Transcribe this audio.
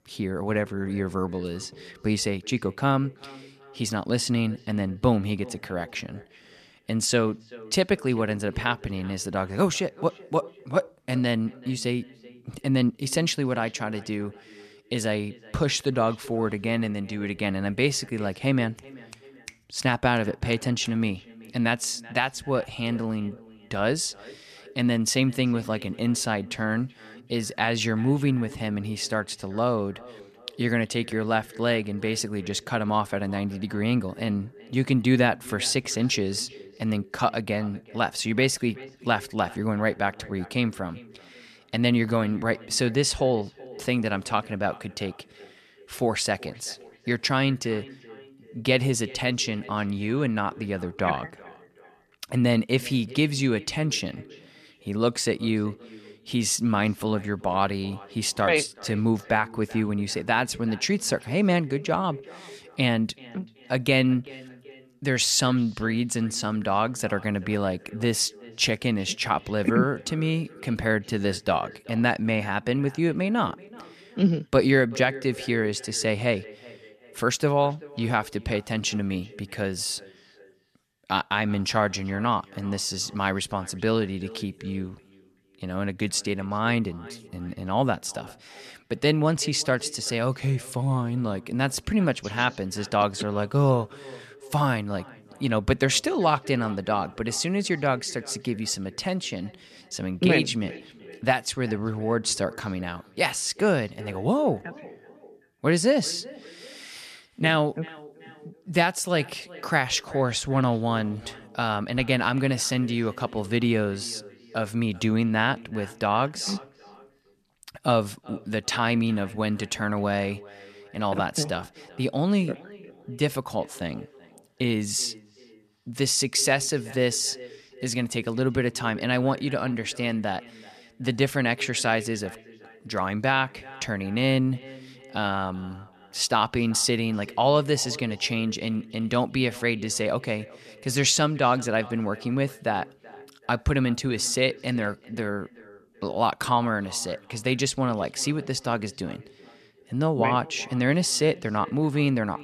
here or whatever your verbal is, but you say Chico, come, he's not listening, and then boom, he gets a correction, and so typically what ends up happening is the dog is like oh shit, what what what, and then you say. And then essentially what I try to do is I push the dog forward again and then do it again. And I'm basically like, Hey man, snap out of it. Pay attention to me. And that's that's what handling does. And then same thing with like an inside turn is as you're moving with him and he starts to load, you're gonna take your left leg and basically just cut him off at a 90 degree angle. And you can do that for six inches and then cut again left. So you're basically left left. You're going right back to where you came from. And then you're going right. So, this whole thing that I'm talking about could take four seconds. You're trying to get his attention on you and not the other dog. Okay. And then, if he gives you attention, he looks at you, he's mindful of your body, he starts right. to move back with you when you say, That's when the treats start. Hey, man, good job. And again, there's some breeds and some dogs that are going to be like, This. Chicken is chop liver to me compared to this dog. And that may happen with you, it may not. Mm-hmm. But your objective here is to say, hey, first of all, you have to pay attention to me because I- I'm in charge and you're not. And this is my responsibility to keep you, you know, in a good state of mind and and, and all that stuff. But then once he starts to say, okay, fine, like, and that's pretty much what happens, his dogs are like, oh, fine, like you know, but they're still locked in on the dog. but as soon as your dog starts to give you some attention, some engagement, right. that's where the rewards start coming out. yes, good. and they go, whoa, what is this? now, okay. that's like crash course 101. Um, and again, i'm going to send you a couple of videos of me doing that with dogs, mm-hmm. of the timing of when to turn away and all okay. that stuff. the only Perfect. difficult thing is, the success of this is going to take a little bit of time, and I want you to understand that the different exercises of drawing back, turning in, um, stopping, sitting—like all of this—is going to change. And and don't be afraid to say, okay, because there's some dogs that I've been working with that I put them into a sit, and they're they're a lot calmer in a sit because they just want to like see what this dog is doing. And they'll watch right. and they're in a sit, they're not moving, they're not